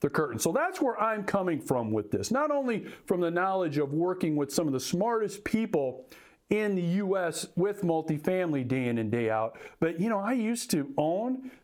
curtain so that's where i'm coming from with this not only from the knowledge of working with some of the smartest people in the u.s. with multifamily day in and day out but you know i used to own